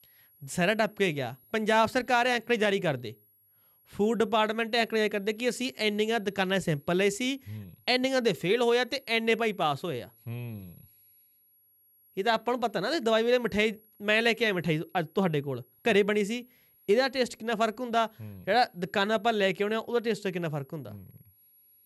ਸਾਰਾ ਟਪ ਕੇ ਗਿਆ ਪੰਜਾਬ ਸਰਕਾਰ ਐਂਕੜੇ ਜਾਰੀ ਕਰ ਦੇ ਫੂਡ ਡਿਪਾਰਟਮੈਂਟ ਐਂਕੜੇ ਕਰ ਦੇ ਕਿ ਅਸੀਂ ਇੰਨੀਆਂ ਦੁਕਾਨਾਂ ਸੈਂਪਲ ਲਈ ਸੀ ਇੰਨੀਆਂ ਦੇ ਫੇਲ ਹੋਇਆ ਤੇ ਐਨੇ ਭਾਈ ਪਾਸ ਹੋਇਆ ਹੂੰ ਇਹ ਤਾਂ ਆਪਣ ਪਤਾ ਨਾ ਦਵਾਈ ਵਾਲੇ ਮਠੇ ਮੈਂ ਲੈ ਕੇ ਆਇਆ ਮਠਾਈ ਅੱਜ ਤੁਹਾਡੇ ਕੋਲ ਘਰੇ ਬਣੀ ਸੀ ਇਹਦਾ ਟੇਸਟ ਕਿੰਨਾ ਫਰਕ ਹੁੰਦਾ ਜਿਹੜਾ ਦੁਕਾਨਾਂ ਆਪਾਂ ਲੈ ਕੇ ਆਉਨੇ ਆ ਉਹਦਾ ਟੇਸਟ ਤੋਂ ਕਿੰਨਾ ਫਰਕ ਹੁੰਦਾ